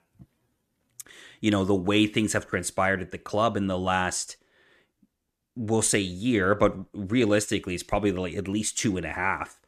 you know, the way things have transpired at the club in the last, we'll say year, but realistically, it's probably like at least two and a half,